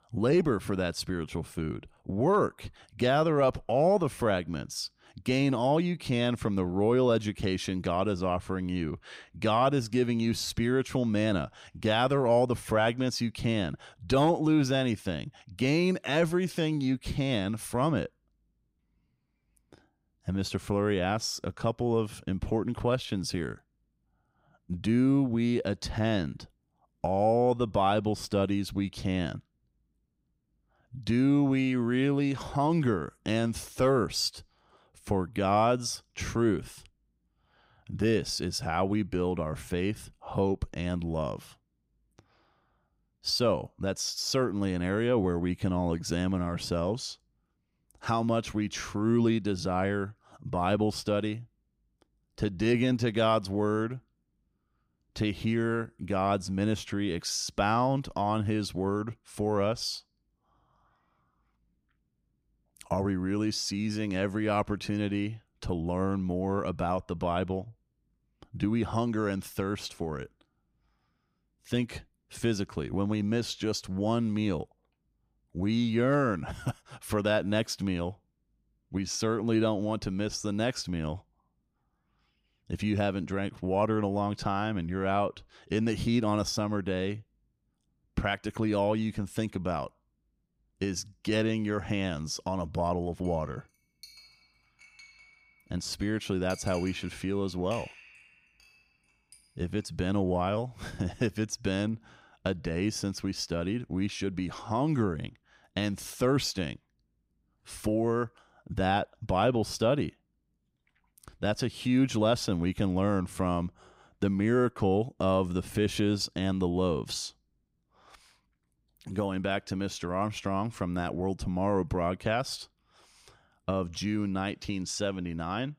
Labor for that spiritual food, work, gather up all the fragments. Gain all you can from the royal education God is offering you. God is giving you spiritual manna. Gather all the fragments you can. Don't lose anything. Gain everything you can from it. And Mr. Flurry asks a couple of important questions here Do we attend all the Bible studies we can? Do we really hunger and thirst? For God's truth, this is how we build our faith, hope, and love. So, that's certainly an area where we can all examine ourselves how much we truly desire Bible study, to dig into God's Word, to hear God's ministry expound on His Word for us. Are we really seizing every opportunity to learn more about the Bible? Do we hunger and thirst for it? Think physically. When we miss just one meal, we yearn for that next meal. We certainly don't want to miss the next meal. If you haven't drank water in a long time and you're out in the heat on a summer day, practically all you can think about is getting your hands on a bottle of water. And spiritually, that's how we should feel as well. If it's been a while, if it's been a day since we studied, we should be hungering and thirsting for that Bible study. That's a huge lesson we can learn from the miracle of the fishes and the loaves. Going back to Mr. Armstrong from that World Tomorrow broadcast of June